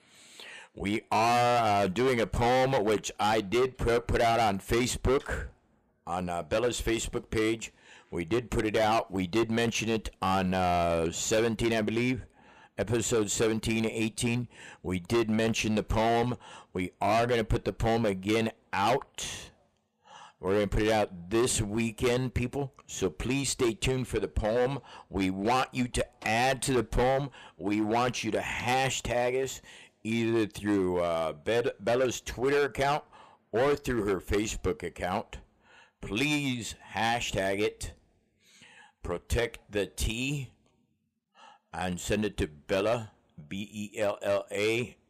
We are uh, doing a poem which I did put out on Facebook on uh, Bella's Facebook page. We did put it out, we did mention it on uh, 17, I believe. Episode 17 and 18. We did mention the poem. We are going to put the poem again out. We're going to put it out this weekend, people. So please stay tuned for the poem. We want you to add to the poem. We want you to hashtag us either through uh, Be- Bella's Twitter account or through her Facebook account. Please hashtag it. Protect the T and send it to bella